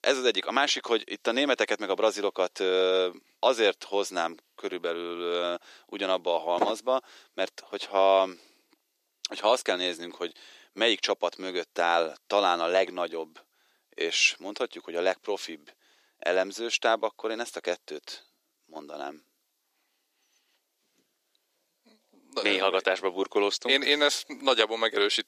Ez az egyik. A másik, hogy itt a németeket meg a brazilokat azért hoznám körülbelül ugyanabba a halmazba, mert hogyha, hogyha azt kell néznünk, hogy melyik csapat mögött áll talán a legnagyobb, és mondhatjuk, hogy a legprofibb elemzőstáb, akkor én ezt a kettőt mondanám mély hallgatásba burkolóztunk? Én, én ezt nagyjából